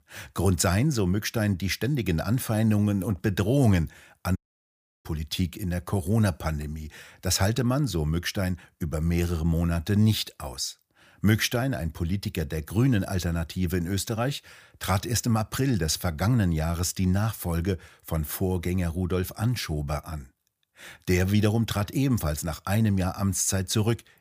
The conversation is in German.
Grund seien, so Mückstein, die ständigen Anfeindungen und Bedrohungen angesichts Politik in der Corona-Pandemie. Das halte man, so Mückstein, über mehrere Monate nicht aus. Mückstein, ein Politiker der Grünen Alternative in Österreich, trat erst im April des vergangenen Jahres die Nachfolge von Vorgänger Rudolf Anschober an. Der wiederum trat ebenfalls nach einem Jahr Amtszeit zurück,